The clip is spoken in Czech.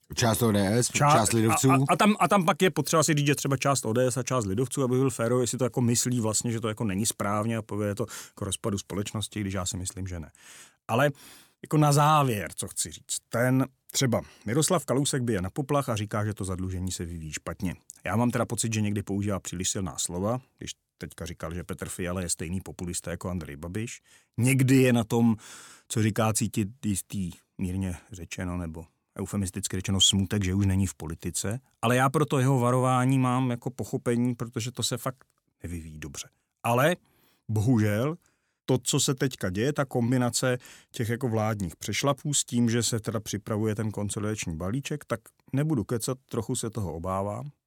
Část ODS, čas, čas lidovců. A, a, a, tam, a, tam, pak je potřeba si říct, že třeba část ODS a část lidovců, aby byl féro, jestli to jako myslí vlastně, že to jako není správně a povede to k rozpadu společnosti, když já si myslím, že ne. Ale jako na závěr, co chci říct, ten třeba Miroslav Kalousek by je na poplach a říká, že to zadlužení se vyvíjí špatně. Já mám teda pocit, že někdy používá příliš silná slova, když teďka říkal, že Petr Fiala je stejný populista jako Andrej Babiš. Někdy je na tom, co říká cítit jistý mírně řečeno nebo eufemisticky řečeno smutek, že už není v politice, ale já proto jeho varování mám jako pochopení, protože to se fakt nevyvíjí dobře. Ale bohužel to, co se teďka děje, ta kombinace těch jako vládních přešlapů s tím, že se teda připravuje ten konsolidační balíček, tak nebudu kecat, trochu se toho obávám,